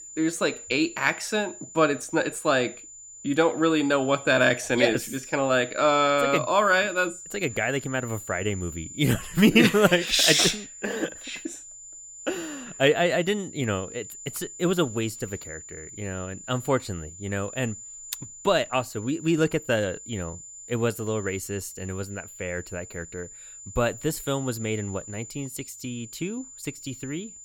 there's like a accent, but it's not it's like you don't really know what that accent yes. is. It's kinda like, uh like a, all right, that's it's like a guy that came out of a Friday movie, you know what I mean? Like I just... I, I didn't, you know, it, it's, it was a waste of a character, you know, and unfortunately, you know, and but also we, we look at the, you know, it was a little racist and it wasn't that fair to that character. But this film was made in what, 1962,